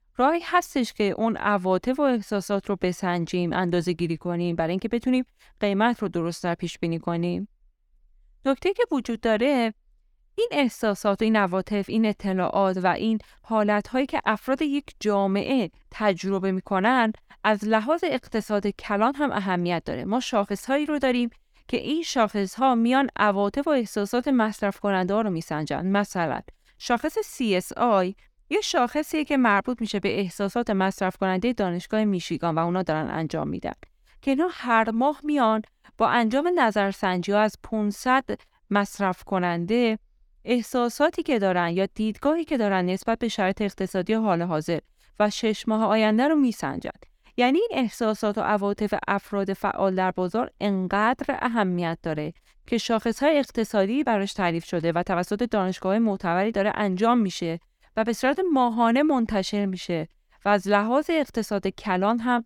راهی هستش که اون عواطف و احساسات رو بسنجیم اندازه گیری کنیم برای اینکه بتونیم قیمت رو درست در پیش بینی کنیم نکته که وجود داره این احساسات و این عواطف این اطلاعات و این حالت که افراد یک جامعه تجربه میکنن از لحاظ اقتصاد کلان هم اهمیت داره ما شاخص هایی رو داریم که این شاخص ها میان عواطف و احساسات مصرف کننده ها رو میسنجند مثلا شاخص CSI یه شاخصی که مربوط میشه به احساسات مصرف کننده دانشگاه میشیگان و اونا دارن انجام میدن که اینا هر ماه میان با انجام نظرسنجی از 500 مصرف کننده احساساتی که دارن یا دیدگاهی که دارن نسبت به شرایط اقتصادی حال حاضر و شش ماه آینده رو میسنجد یعنی این احساسات و عواطف افراد فعال در بازار انقدر اهمیت داره که شاخصهای اقتصادی براش تعریف شده و توسط دانشگاه معتبری داره انجام میشه و به صورت ماهانه منتشر میشه و از لحاظ اقتصاد کلان هم